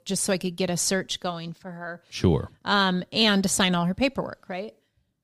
just so I could get a search going for her. Sure. Um, and to sign all her paperwork, right?